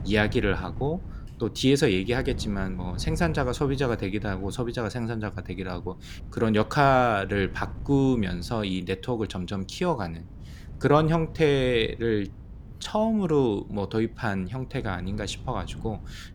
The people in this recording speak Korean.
이야기를 하고 또 뒤에서 얘기하겠지만 뭐 생산자가 소비자가 되기도 하고 소비자가 생산자가 되기도 하고 그런 역할을 바꾸면서 이 네트워크를 점점 키워가는 그런 형태를 처음으로 뭐 도입한 형태가 아닌가 싶어가지고